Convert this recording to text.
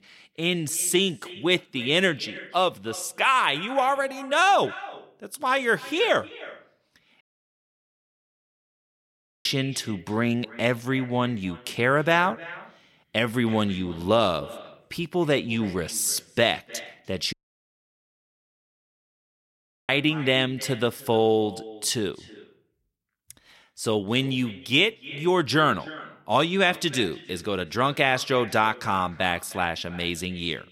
in sync with the energy of the sky. You already know. That's why you're here. invitation to bring everyone you care about, everyone you love people that you respect that you inviting them to the fold too so when you get your journal all you have to do is go to drunkastro.com backslash amazing year